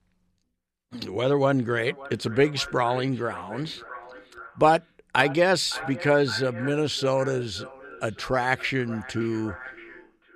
uh, the weather wasn't great. It's a big sprawling grounds. But. I guess because of Minnesota's attraction to